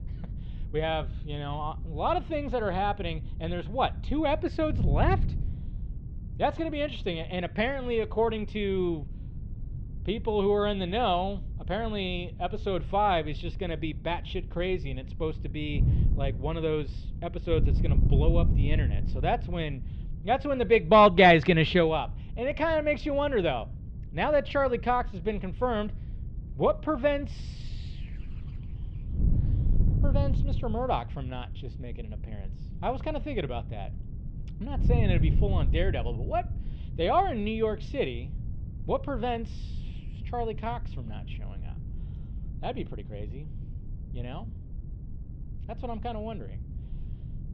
we have, you know, a lot of things that are happening and there's what? Two episodes left. That's going to be interesting. And apparently according to people who are in the know, apparently episode 5 is just going to be batshit crazy and it's supposed to be like one of those episodes that's going to blow up the internet. So that's when that's when the big bald guy is going to show up. And it kind of makes you wonder though. Now that Charlie Cox has been confirmed, what prevents what prevents Mr. Murdoch from not just making an appearance? I was kind of thinking about that. I'm not saying it'd be full on Daredevil, but what they are in New York City, what prevents Charlie Cox from not showing up? That'd be pretty crazy, you know? That's what I'm kind of wondering